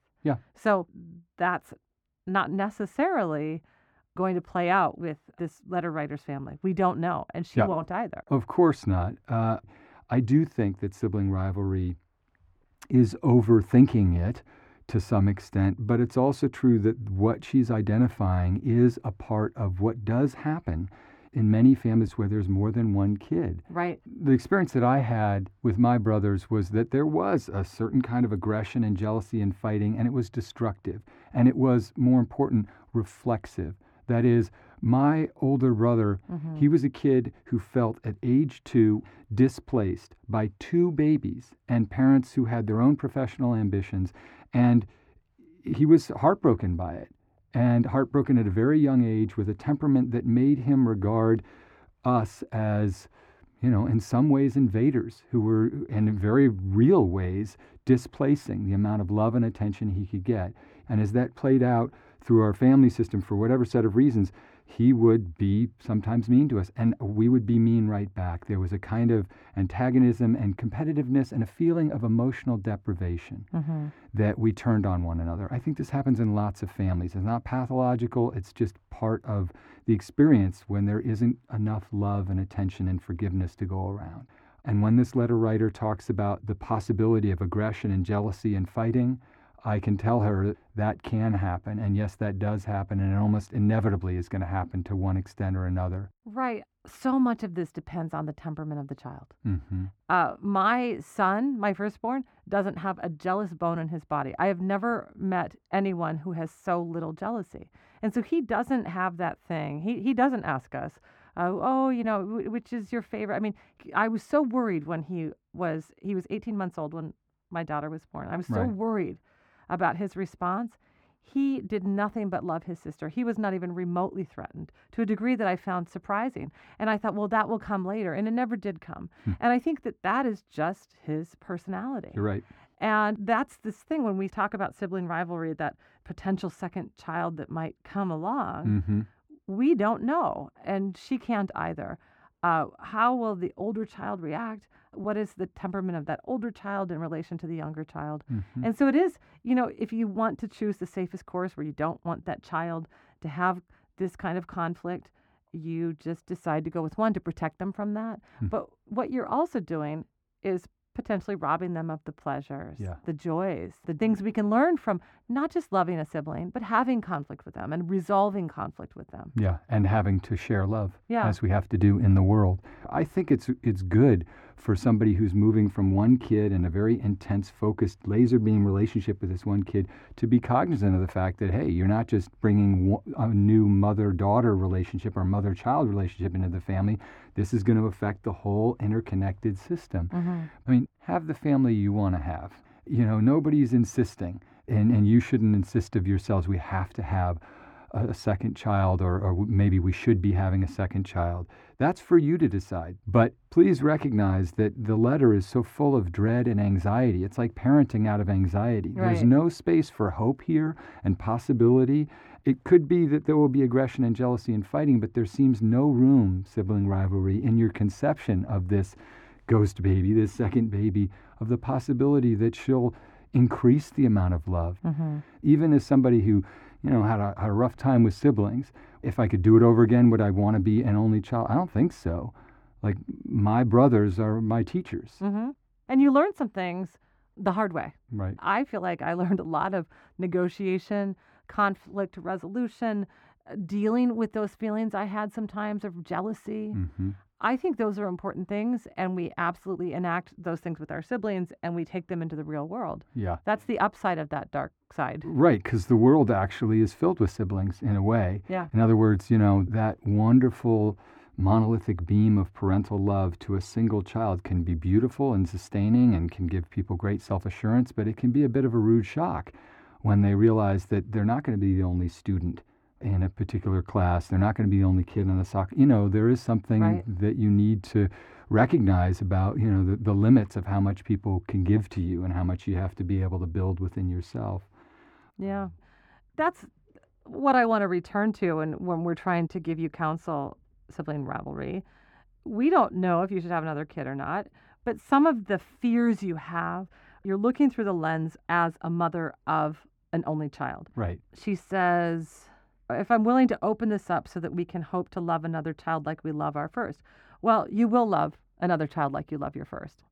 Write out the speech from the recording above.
Yeah. So that's not necessarily going to play out with this letter writer's family. We don't know. And she yeah. won't either. Of course not. Uh, I do think that sibling rivalry is overthinking it to some extent but it's also true that what she's identifying is a part of what does happen in many families where there's more than one kid. Right. The experience that I had with my brothers was that there was a certain kind of aggression and jealousy and fighting and it was destructive and it was more important reflexive that is, my older brother, mm-hmm. he was a kid who felt at age two displaced by two babies and parents who had their own professional ambitions. And he was heartbroken by it, and heartbroken at a very young age with a temperament that made him regard us as. You know, in some ways, invaders who were, in very real ways, displacing the amount of love and attention he could get. And as that played out through our family system, for whatever set of reasons, he would be sometimes mean to us and we would be mean right back. There was a kind of antagonism and competitiveness and a feeling of emotional deprivation mm-hmm. that we turned on one another. I think this happens in lots of families. It's not pathological, it's just part of the experience when there isn't enough love and attention and forgiveness. To go around. And when this letter writer talks about the possibility of aggression and jealousy and fighting. I can tell her that can happen, and yes, that does happen, and it almost inevitably is going to happen to one extent or another. Right. So much of this depends on the temperament of the child. Mm-hmm. Uh, my son, my firstborn, doesn't have a jealous bone in his body. I have never met anyone who has so little jealousy, and so he doesn't have that thing. He he doesn't ask us, uh, oh, you know, which is your favorite. I mean, I was so worried when he was he was 18 months old when my daughter was born. I was so right. worried about his response he did nothing but love his sister he was not even remotely threatened to a degree that i found surprising and i thought well that will come later and it never did come and i think that that is just his personality You're right and that's this thing when we talk about sibling rivalry that potential second child that might come along mm-hmm. we don't know and she can't either uh, how will the older child react? What is the temperament of that older child in relation to the younger child? Mm-hmm. And so it is, you know, if you want to choose the safest course where you don't want that child to have this kind of conflict, you just decide to go with one to protect them from that. Mm-hmm. But what you're also doing is. Potentially robbing them of the pleasures, yeah. the joys, the things we can learn from not just loving a sibling, but having conflict with them and resolving conflict with them. Yeah, and having to share love yeah. as we have to do in the world. I think it's, it's good for somebody who's moving from one kid and a very intense, focused, laser beam relationship with this one kid to be cognizant of the fact that, hey, you're not just bringing a new mother daughter relationship or mother child relationship into the family. This is going to affect the whole interconnected system. Mm-hmm. I mean, have the family you want to have. You know, nobody's insisting and, and you shouldn't insist of yourselves we have to have a second child or or maybe we should be having a second child. That's for you to decide. But please recognize that the letter is so full of dread and anxiety. It's like parenting out of anxiety. Right. There's no space for hope here and possibility. It could be that there will be aggression and jealousy and fighting, but there seems no room sibling rivalry in your conception of this Ghost baby, this second baby of the possibility that she'll increase the amount of love, mm-hmm. even as somebody who, you know, had a, had a rough time with siblings. If I could do it over again, would I want to be an only child? I don't think so. Like my brothers are my teachers, mm-hmm. and you learn some things the hard way. Right. I feel like I learned a lot of negotiation, conflict resolution, dealing with those feelings I had sometimes of jealousy. Mm-hmm. I think those are important things and we absolutely enact those things with our siblings and we take them into the real world. Yeah. That's the upside of that dark side. Right, cuz the world actually is filled with siblings in a way. Yeah. In other words, you know, that wonderful monolithic beam of parental love to a single child can be beautiful and sustaining and can give people great self-assurance, but it can be a bit of a rude shock when they realize that they're not going to be the only student in a particular class, they're not gonna be the only kid in the soccer. You know, there is something right. that you need to recognize about, you know, the, the limits of how much people can give yes. to you and how much you have to be able to build within yourself. Yeah. That's what I want to return to when, when we're trying to give you counsel, sibling rivalry. We don't know if you should have another kid or not. But some of the fears you have, you're looking through the lens as a mother of an only child. Right. She says if i'm willing to open this up so that we can hope to love another child like we love our first well you will love another child like you love your first